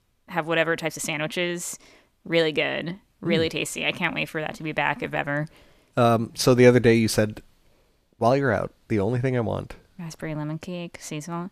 have whatever types of sandwiches. Really good. Really mm. tasty. I can't wait for that to be back, if ever. Um, so the other day, you said while you're out the only thing i want raspberry lemon cake season